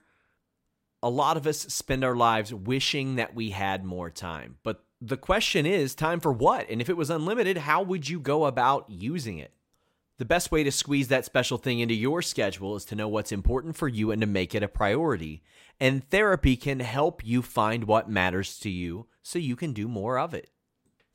A lot of us spend our lives wishing that we had more time, but. The question is, time for what? And if it was unlimited, how would you go about using it? The best way to squeeze that special thing into your schedule is to know what's important for you and to make it a priority. And therapy can help you find what matters to you so you can do more of it.